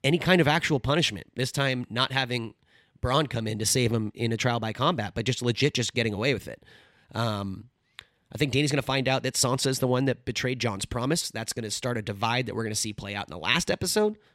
any kind of actual punishment. This time not having Bronn come in to save him in a trial by combat, but just legit, just getting away with it. Um, I think Danny's going to find out that Sansa is the one that betrayed John's promise. That's going to start a divide that we're going to see play out in the last episode.